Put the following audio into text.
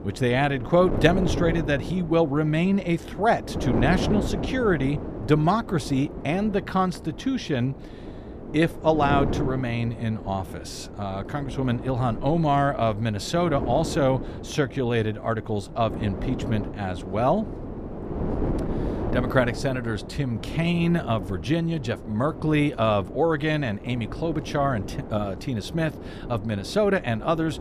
Which they added, quote, demonstrated that he will remain a threat to national security, democracy, and the Constitution if allowed to remain in office. Uh, Congresswoman Ilhan Omar of Minnesota also circulated articles of impeachment as well. Democratic Senators Tim Kaine of Virginia, Jeff Merkley of Oregon, and Amy Klobuchar and uh, Tina Smith of Minnesota and others